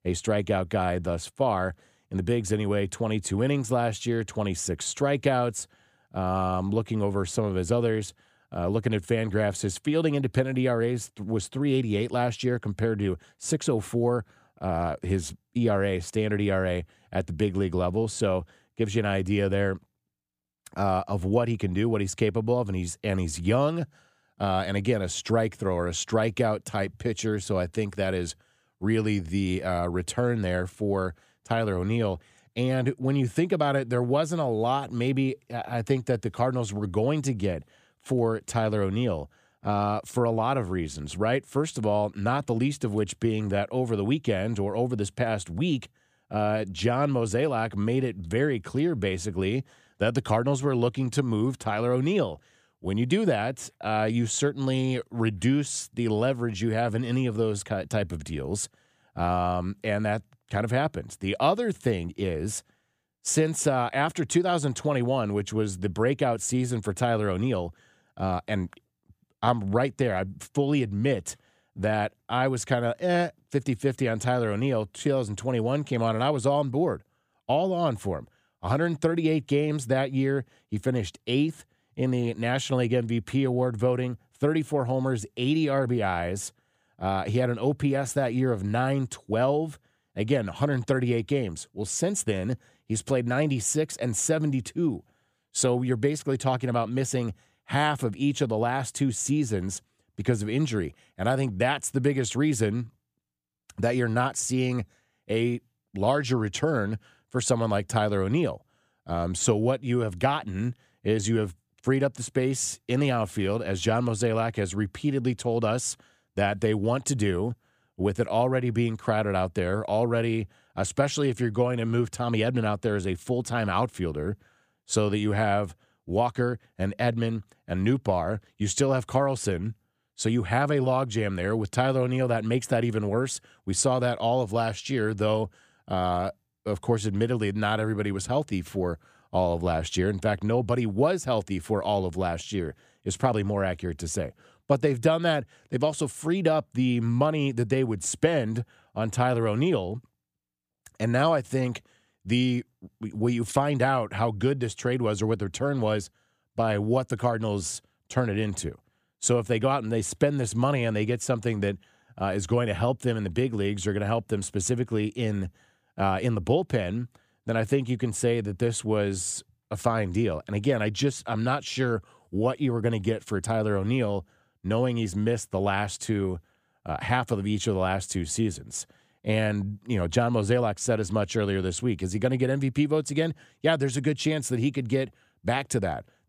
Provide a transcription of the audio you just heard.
a strikeout guy thus far in the Bigs, anyway, 22 innings last year, 26 strikeouts. Um, looking over some of his others. Uh, looking at fan graphs, his fielding independent ERAs was 3.88 last year, compared to 6.04 uh, his ERA standard ERA at the big league level. So gives you an idea there uh, of what he can do, what he's capable of, and he's and he's young, uh, and again a strike thrower, a strikeout type pitcher. So I think that is really the uh, return there for Tyler O'Neill. And when you think about it, there wasn't a lot. Maybe I think that the Cardinals were going to get. For Tyler O'Neill, uh, for a lot of reasons, right? First of all, not the least of which being that over the weekend or over this past week, uh, John Mozeliak made it very clear, basically, that the Cardinals were looking to move Tyler O'Neill. When you do that, uh, you certainly reduce the leverage you have in any of those type of deals, um, and that kind of happens. The other thing is, since uh, after 2021, which was the breakout season for Tyler O'Neill. Uh, and I'm right there. I fully admit that I was kind of 50 50 on Tyler O'Neill. 2021 came on and I was all on board, all on for him. 138 games that year. He finished eighth in the National League MVP award voting, 34 homers, 80 RBIs. Uh, he had an OPS that year of 912. Again, 138 games. Well, since then, he's played 96 and 72. So you're basically talking about missing. Half of each of the last two seasons because of injury. And I think that's the biggest reason that you're not seeing a larger return for someone like Tyler O'Neill. Um, so, what you have gotten is you have freed up the space in the outfield, as John Mosalak has repeatedly told us that they want to do, with it already being crowded out there, already, especially if you're going to move Tommy Edmond out there as a full time outfielder, so that you have. Walker and Edmund and Nupar. You still have Carlson, so you have a logjam there with Tyler O'Neill. That makes that even worse. We saw that all of last year, though. Uh, of course, admittedly, not everybody was healthy for all of last year. In fact, nobody was healthy for all of last year. Is probably more accurate to say. But they've done that. They've also freed up the money that they would spend on Tyler O'Neill, and now I think. The way well, you find out how good this trade was or what the return was by what the Cardinals turn it into. So, if they go out and they spend this money and they get something that uh, is going to help them in the big leagues or going to help them specifically in, uh, in the bullpen, then I think you can say that this was a fine deal. And again, I just, I'm not sure what you were going to get for Tyler O'Neill, knowing he's missed the last two, uh, half of each of the last two seasons and you know John Moselak said as much earlier this week is he going to get MVP votes again yeah there's a good chance that he could get back to that